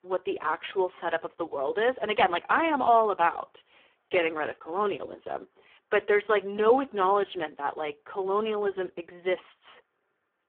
what the actual setup of the world is. And again, like I am all about getting rid of colonialism, but there's like no acknowledgement that like colonialism exists